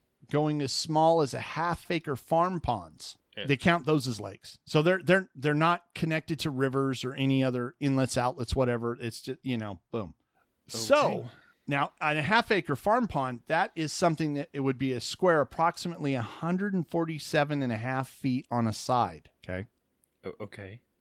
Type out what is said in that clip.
going as small as a half acre farm ponds. Yeah. They count those as lakes. So they're, they're, they're not connected to rivers or any other inlets outlets, whatever it's just, you know, boom. Okay. So now on a half acre farm pond, that is something that it would be a square, approximately 147 and a half feet on a side. Okay. Okay,